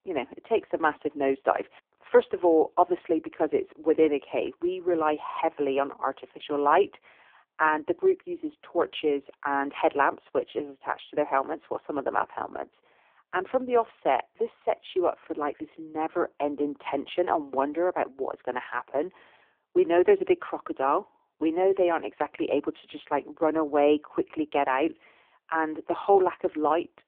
you know, it takes a massive nosedive. First of all, obviously because it's within a cave, we rely heavily on artificial light, and the group uses torches and headlamps, which is attached to their helmets. While some of them have helmets, and from the offset, this sets you up for like this never-ending tension and wonder about what's going to happen. We know there's a big crocodile. We know they aren't exactly able to just like run away quickly get out and the whole lack of light